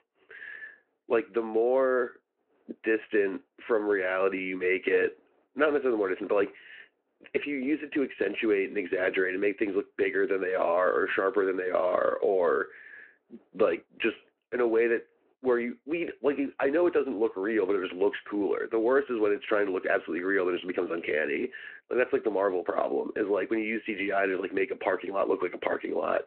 Like the more distant from reality you make it, not necessarily the more distant, but like if you use it to accentuate and exaggerate and make things look bigger than they are or sharper than they are or like just in a way that. Where you we like I know it doesn't look real, but it just looks cooler. The worst is when it's trying to look absolutely real, and it just becomes uncanny. Like that's like the Marvel problem is like when you use CGI to just like make a parking lot look like a parking lot,